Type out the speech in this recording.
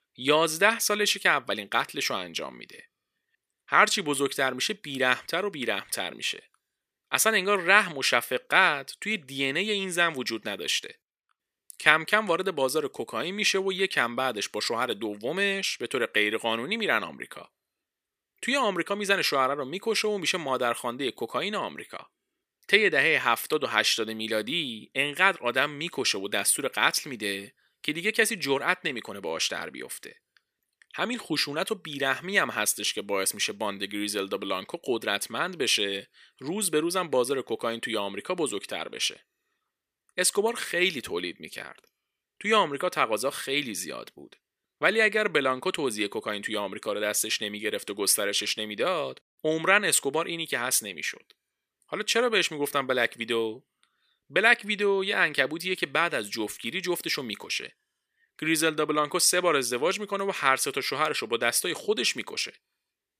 یازده سالشه که اولین قتلش انجام میده. هر چی بزرگتر میشه بیرحمتر و بیرحمتر میشه. اصلا انگار رحم و شفقت توی دی‌ان‌ای این زن وجود نداشته. کم کم وارد بازار کوکائین میشه و یکم کم بعدش با شوهر دومش به طور غیرقانونی میرن آمریکا. توی آمریکا میزنه شوهر رو میکشه و میشه مادرخوانده کوکائین آمریکا. طی دهه 70 و 80 میلادی انقدر آدم میکشه و دستور قتل میده که دیگه کسی جرئت نمیکنه باش در بیفته. همین خشونت و بیرحمی هم هستش که باعث میشه باند گریزلدا بلانکو قدرتمند بشه، روز به روزم بازار کوکائین توی آمریکا بزرگتر بشه. اسکوبار خیلی تولید میکرد. توی آمریکا تقاضا خیلی زیاد بود. ولی اگر بلانکو توزیع کوکائین توی آمریکا رو دستش نمیگرفت و گسترشش نمیداد، عمرن اسکوبار اینی که هست نمیشد. حالا چرا بهش میگفتم بلک ویدو؟ بلک ویدو یه انکبوتیه که بعد از جفتگیری جفتشو میکشه. گریزل دا بلانکو سه بار ازدواج میکنه و هر سه تا رو با دستای خودش میکشه.